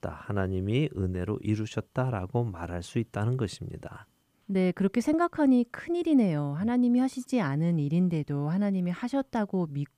하나님이 은혜로 이루셨다라고 말할 수 있다는 것입니다. 네, 그렇게 생각하니 큰일이네요. 하나님이 하시지 않은 일인데도 하나님이 하셨다고